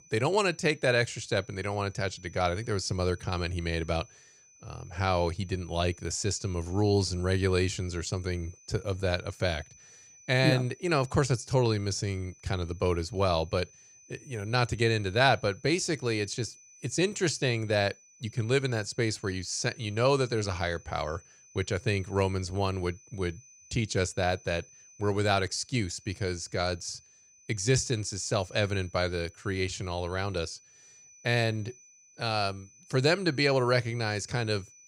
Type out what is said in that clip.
they don't want to take that extra step and they don't want to attach it to God. I think there was some other comment he made about um, how he didn't like the system of rules and regulations or something to, of that effect, and yeah. you know, of course, that's totally missing kind of the boat as well. But you know, not to get into that, but basically, it's just it's interesting that you can live in that space where you set, you know that there's a higher power, which I think Romans one would would teach us that that we're without excuse because God's existence is self evident by the creation all around us, and um for them to be able to recognize kind of